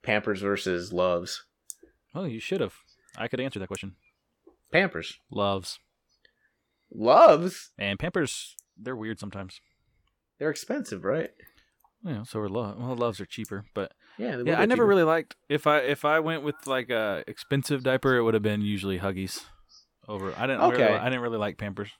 pampers versus loves oh well, you should have I could answer that question. Pampers loves, loves and Pampers. They're weird sometimes. They're expensive, right? Yeah, you know, so we're love. Well, loves are cheaper, but yeah, they yeah be I cheaper. never really liked if I if I went with like a expensive diaper. It would have been usually Huggies. Over, I didn't. Okay, really, I didn't really like Pampers.